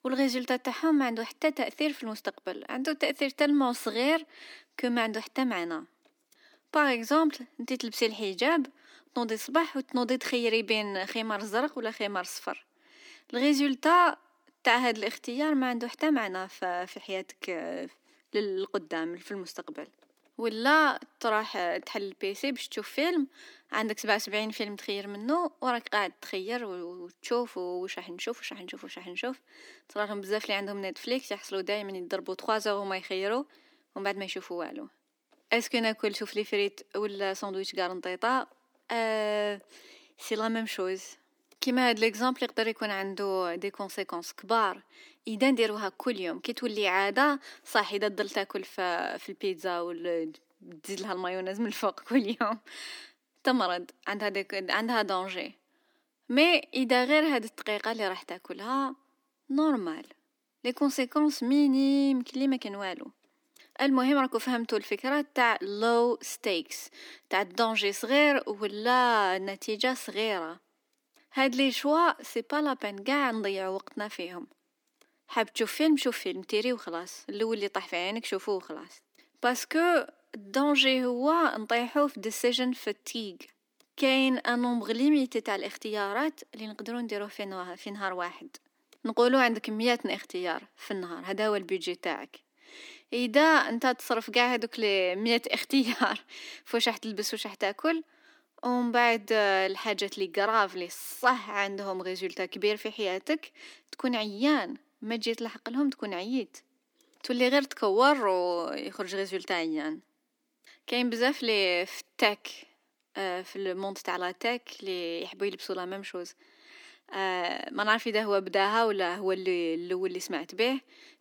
والريزلتا تاعهم ما عنده حتى تاثير في المستقبل عنده تاثير تلمع صغير كما عنده حتى معنى باغ اكزومبل نتي تلبسي الحجاب تنوضي صباح وتنوضي تخيري بين خمار زرق ولا خمار صفر الريزلتا تاع الاختيار ما عنده حتى معنى في حياتك للقدام في المستقبل ولا تروح تحل البيسي باش تشوف فيلم عندك سبعة سبعين فيلم تخير منه وراك قاعد تخير وتشوف وش راح نشوف وش راح نشوف وش راح نشوف تراهم بزاف اللي عندهم نتفليكس يحصلوا دائما يضربوا 3 وما يخيروا ومن بعد ما يشوفوا والو اسكو ناكل شوف لي فريت ولا ساندويتش غارنطيطه أه سي لا شوز كيما هاد ليكزامبل يقدر يكون عنده دي كونسيكونس كبار اذا نديروها كل يوم كتولي عاده صح اذا تاكل في, في, البيتزا ولا من الفوق كل يوم تمرض عندها دي عندها دونجي مي اذا غير هاد الدقيقه اللي راح تاكلها نورمال لي كونسيكونس مينيم كلي ما والو المهم راكو فهمتوا الفكره تاع لو ستيكس تاع دونجي صغير ولا نتيجه صغيره هاد لي شوا سي با لا نضيع وقتنا فيهم حاب تشوف فيلم شوف فيلم تيري وخلاص اللي هو اللي طاح في عينك شوفوه وخلاص باسكو الدونجي هو نطيحو في ديسيجن فتيغ كاين ان نومبر ليميتي تاع الاختيارات اللي نقدروا نديروه في نهار واحد نقولوا عندك ميات اختيار في النهار هذا هو البيجي تاعك اذا انت تصرف قاع هذوك ميات اختيار فواش راح تلبس وش راح تاكل بعد الحاجة اللي قراف اللي صح عندهم ريزلتا كبير في حياتك تكون عيان ما جيت لحق لهم تكون عييت تولي غير تكور ويخرج ريزلتا عيان كاين بزاف لي في التاك آه في المونت تاع لا اللي يحبوا يلبسوا لا شوز آه ما نعرف اذا هو بداها ولا هو اللي الاول سمعت به